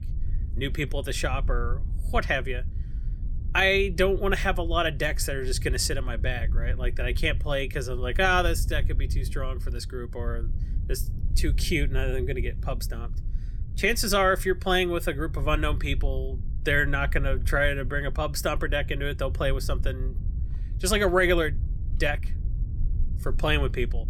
new people at the shop or what have you I don't want to have a lot of decks that are just going to sit in my bag, right? Like that I can't play because I'm like, ah, oh, this deck could be too strong for this group, or this is too cute, and I'm going to get pub stomped. Chances are, if you're playing with a group of unknown people, they're not going to try to bring a pub stomper deck into it. They'll play with something, just like a regular deck for playing with people.